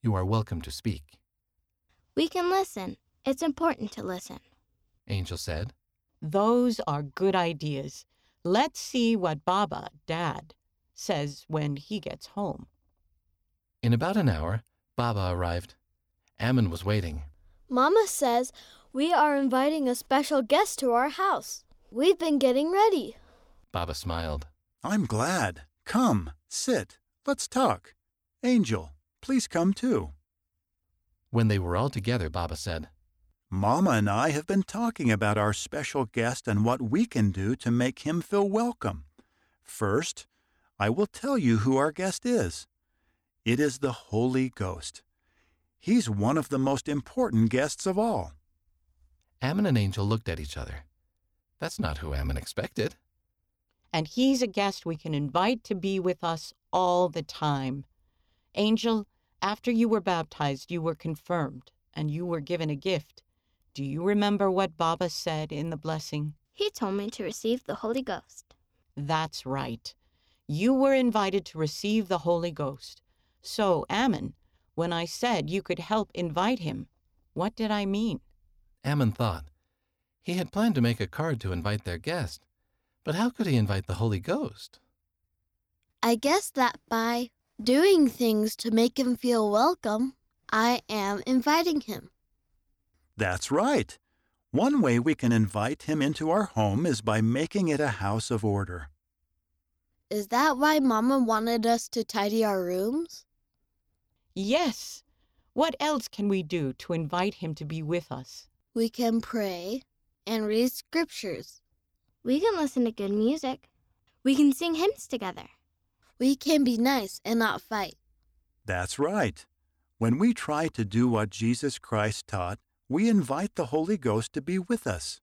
You are welcome to speak. We can listen. It's important to listen, Angel said. Those are good ideas. Let's see what Baba, Dad, says when he gets home. In about an hour, Baba arrived. Ammon was waiting. Mama says we are inviting a special guest to our house. We've been getting ready. Baba smiled. I'm glad. Come, sit. Let's talk. Angel, please come too. When they were all together, Baba said, Mama and I have been talking about our special guest and what we can do to make him feel welcome. First, I will tell you who our guest is. It is the Holy Ghost. He's one of the most important guests of all. Ammon and Angel looked at each other. That's not who Ammon expected. And he's a guest we can invite to be with us all the time. Angel, after you were baptized, you were confirmed, and you were given a gift. Do you remember what Baba said in the blessing? He told me to receive the Holy Ghost. That's right. You were invited to receive the Holy Ghost. So, Ammon, when I said you could help invite him, what did I mean? Ammon thought. He had planned to make a card to invite their guest, but how could he invite the Holy Ghost? I guess that by doing things to make him feel welcome, I am inviting him. That's right. One way we can invite him into our home is by making it a house of order. Is that why Mama wanted us to tidy our rooms? Yes. What else can we do to invite him to be with us? We can pray and read scriptures. We can listen to good music. We can sing hymns together. We can be nice and not fight. That's right. When we try to do what Jesus Christ taught, we invite the Holy Ghost to be with us,